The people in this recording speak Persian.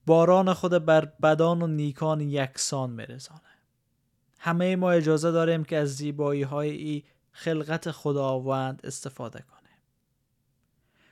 باران خود بر بدان و نیکان یکسان می‌رسانه. همه ما اجازه داریم که از زیبایی های ای خلقت خداوند استفاده کنیم